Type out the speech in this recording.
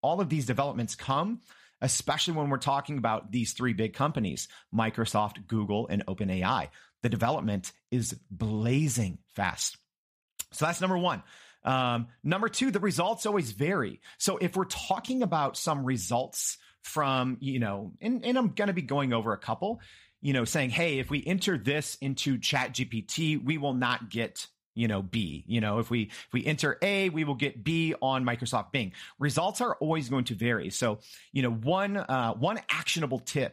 uh, all of these developments come, especially when we're talking about these three big companies: Microsoft, Google, and OpenAI. The development is blazing fast. So that's number one. Um, number two, the results always vary. So if we're talking about some results from, you know, and, and I'm gonna be going over a couple, you know, saying, hey, if we enter this into chat GPT, we will not get you know b you know if we if we enter a we will get b on microsoft bing results are always going to vary so you know one uh one actionable